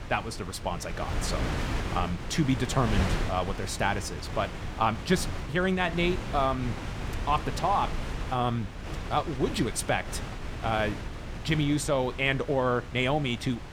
that was the response i got so um, to be determined uh, what their status is but um, just hearing that nate um, off the top um, uh, would you expect uh, jimmy uso and or naomi to